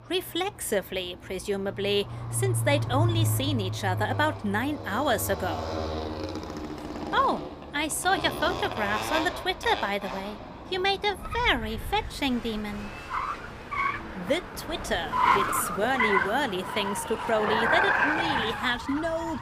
reflexively, presumably since they'd only seen each other about 9 hours ago. Oh, I saw your photographs on the Twitter by the way. You made a very fetching demon. The Twitter did swirly, whirly things to Crowley that it really had no